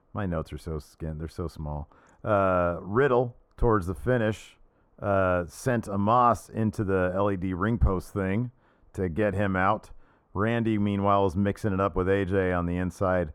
My notes are so skinny, they're so small. Uh, Riddle, towards the finish, uh, sent Amos into the LED ring post thing to get him out. Randy, meanwhile, is mixing it up with AJ on the inside.